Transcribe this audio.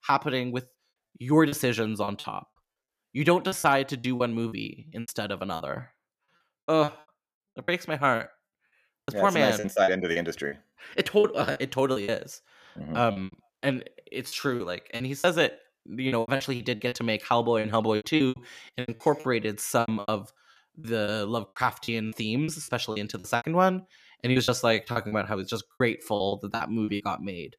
happening with your decisions on top you don't decide to do one movie instead of another Oh, it breaks my heart This yeah, poor it's man a nice inside into the industry it, to- uh, it totally is mm-hmm. um, and it's true like and he says it you know eventually he did get to make hellboy and hellboy 2 and incorporated some of the lovecraftian themes especially into the second one and he was just like talking about how he was just grateful that that movie got made